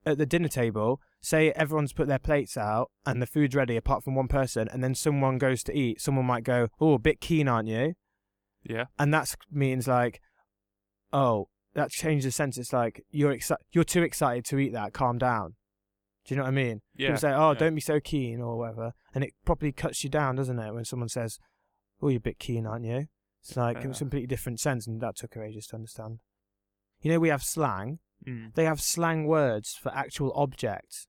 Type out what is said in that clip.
at the dinner table. Say everyone's put their plates out and the food's ready apart from one person and then someone goes to eat. Someone might go, oh, a bit keen, aren't you? Yeah. And that means like, oh, that changes the sense. It's like you're exci- you're too excited to eat that. Calm down. Do you know what I mean? Yeah. People say, oh, yeah. don't be so keen or whatever. And it probably cuts you down, doesn't it, when someone says, oh, you're a bit keen, aren't you? It's like yeah. in a completely different sense and that took her ages to understand. You know we have slang. Mm. They have slang words for actual objects.